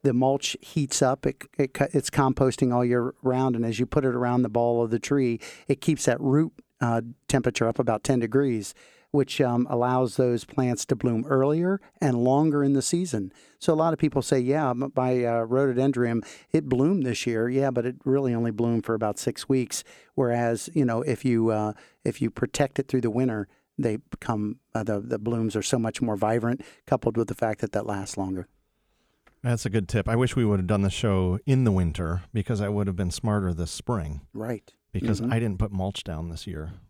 the mulch heats up, it, it, it's composting all year round. And as you put it around the ball of the tree, it keeps that root. Uh, temperature up about 10 degrees, which um, allows those plants to bloom earlier and longer in the season. So a lot of people say, yeah, by uh, rhododendron, it bloomed this year. Yeah, but it really only bloomed for about six weeks. Whereas, you know, if you uh, if you protect it through the winter, they become uh, the, the blooms are so much more vibrant, coupled with the fact that that lasts longer. That's a good tip. I wish we would have done the show in the winter because I would have been smarter this spring. Right. Because mm-hmm. I didn't put mulch down this year,